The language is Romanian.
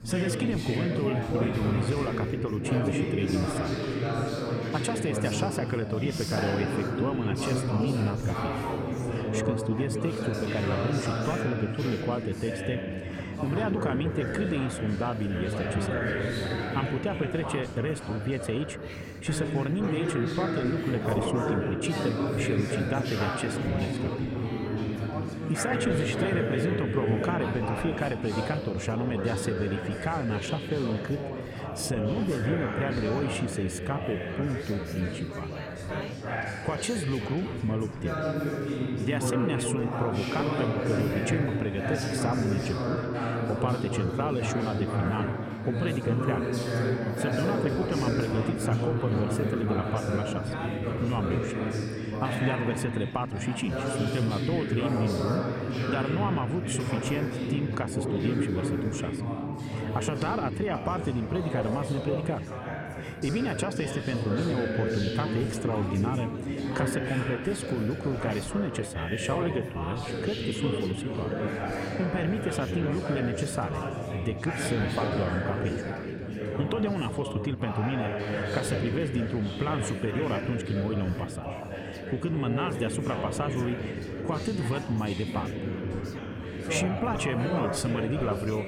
Să deschidem cuvântul lui Dumnezeu la capitolul 53 din Isaia. Aceasta este a șasea călătorie pe care o efectuăm în acest minunat capitol. Și când studiez textul pe care îl avem și toate legăturile cu alte texte, îmi readuc aminte cât de insondabil este acest capitol. Am putea petrece restul vieții aici și să pornim de aici în toate lucrurile care sunt implicite și elucidate de acest măreț capitol. Isaia 53 reprezintă o provocare pentru fiecare predicator și anume de a se verifica în așa fel încât să nu devină prea greoi și să-i scape punctul principal. Cu acest lucru mă lupt eu. De asemenea sunt provocat pentru că de obicei mă pregătesc să am un început, o parte centrală și una de final, o predică întreagă. Săptămâna trecută m-am pregătit să acopăr versetele de la 4 la 6. Nu am reușit. Am studiat versetele 4 și 5. Suntem la două treimi din drum, dar nu am avut suficient timp ca să studiem și versetul 6. Așadar, a treia parte din predică a rămas nepredicată. Ei bine, aceasta este pentru mine o oportunitate extraordinară ca să completez cu lucruri care sunt necesare și au legătură și cred că sunt folositoare. Îmi permite să ating lucrurile necesare, decât să îmi fac doar un capriciu. Întotdeauna a fost util pentru mine ca să privesc dintr-un plan superior atunci când mă uit la un pasaj. Cu când mă nazi deasupra pasajului, cu atât văd mai departe. Și îmi place mult să mă ridic la vreo